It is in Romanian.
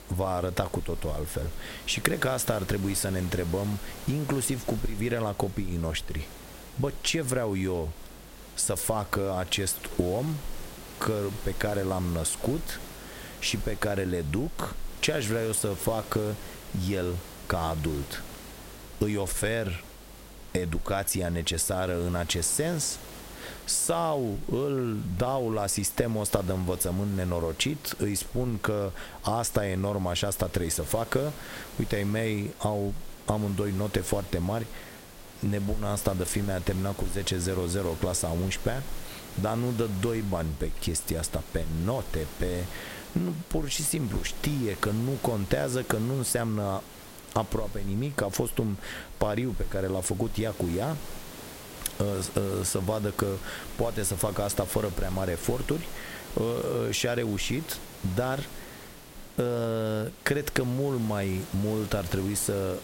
va arăta cu totul altfel. Și cred că asta ar trebui să ne întrebăm, inclusiv cu privire la copiii noștri. Bă, ce vreau eu să facă acest om pe care l-am născut și pe care le duc? Ce aș vrea eu să facă el ca adult? Îi ofer educația necesară în acest sens? Sau îl dau la sistemul ăsta de învățământ nenorocit, îi spun că Asta e norma și asta trebuie să facă. Uite, ei mei am amândoi note foarte mari. Nebuna asta de fi a terminat cu 10 0 clasa 11. Dar nu dă doi bani pe chestia asta. Pe note, pe... Nu, pur și simplu știe că nu contează, că nu înseamnă aproape nimic. A fost un pariu pe care l-a făcut ea cu ea să vadă că poate să facă asta fără prea mari eforturi și a reușit. Dar... Uh, cred că mult mai mult ar trebui să